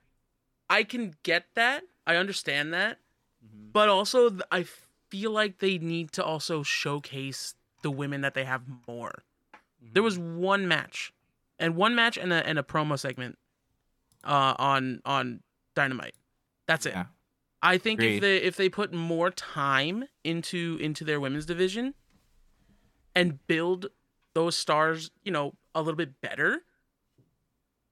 i can get that i understand that mm-hmm. but also i feel like they need to also showcase the women that they have more mm-hmm. there was one match and one match and a, and a promo segment uh, on on dynamite that's yeah. it i think Agreed. if they if they put more time into into their women's division and build those stars, you know, a little bit better.